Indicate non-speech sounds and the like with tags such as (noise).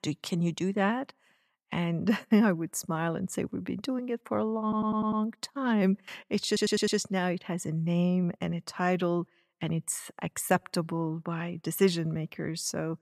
Do, can you do that? and (laughs) i would smile and say we've been doing it for a long time. it's just now it has a name and a title. And it's acceptable by decision makers. So